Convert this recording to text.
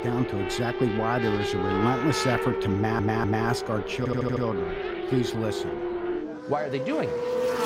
down to exactly why there is a relentless effort to mask our children. Please listen. Why are they doing this?